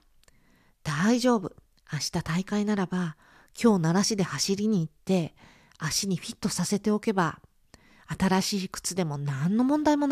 大丈夫明日大会ならば今日奈らしで走りに行って足にフィットさせておけば新しい靴でも何の問題も